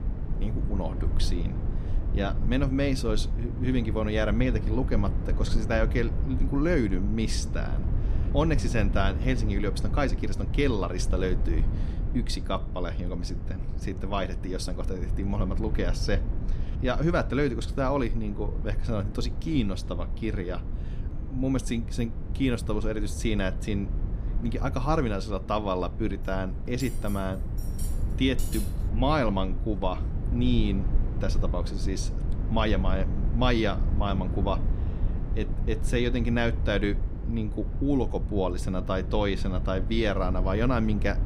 niinku unohduksiin. Ja Men of Maze olisi hyvinkin voinut jäädä meiltäkin lukematta, koska sitä ei oikein niinku löydy mistään. Onneksi sentään Helsingin yliopiston Kaisakirjaston kellarista löytyy yksi kappale, jonka me sitten, sitten vaihdettiin jossain kohtaa, tehtiin molemmat lukea se. Ja hyvä, että löytyi, koska tämä oli, niin kuin ehkä sanoin, tosi kiinnostava kirja. Mun mielestä siinä, sen kiinnostavuus on erityisesti siinä, että siinä niin aika harvinaisella tavalla pyritään esittämään tietty maailmankuva niin, tässä tapauksessa siis Maija-maailmankuva, Maija, Maija, että et se ei jotenkin näyttäydy niin kuin ulkopuolisena tai toisena tai vieraana, vaan jonain, minkä